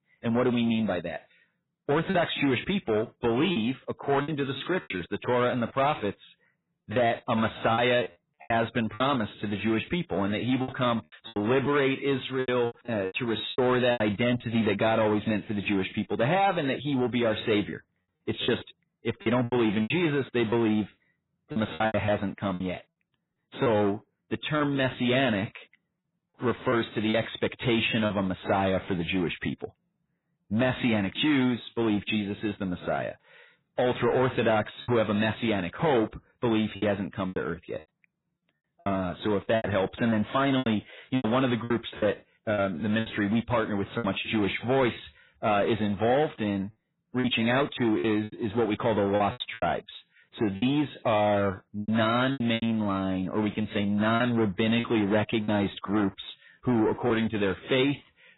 And what do we mean by that? Orthodox Jewish people believe, according to the scriptures, the Torah and the prophets, that a Messiah is. Has been promised to the Jewish people and that he will come to liberate Israel, uh, to restore that identity that God always meant for the Jewish people to have, and that he will be our savior. It's just if they don't believe in Jesus, they believe the Messiah hasn't come yet. So the term messianic refers to the expectation of a Messiah for the Jewish people. Messianic Jews believe Jesus is the Messiah. Ultra Orthodox who have a messianic hope believe he hasn't come to earth yet. Uh, so if that helps, and then finally, you know, one of the groups that uh, the ministry we partner with so much, Jewish Voice, uh, is involved in reaching out to, is is what we call the Lost Tribes. So these are non-mainline, or we can say non-rabbinically recognized groups who, according to their faith,